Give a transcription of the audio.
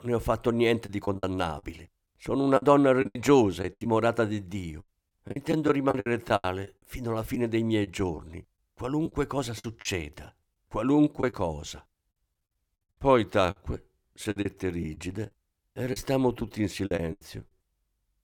ne ho fatto niente di condannabile. Sono una donna religiosa e timorata di Dio, e intendo rimanere tale fino alla fine dei miei giorni, qualunque cosa succeda, qualunque cosa. Poi tacque sedette rigide e restammo tutti in silenzio.